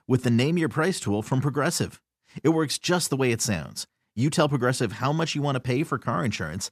with the Name Your Price tool from Progressive. It works just the way it sounds. You tell Progressive how much you want to pay for car insurance,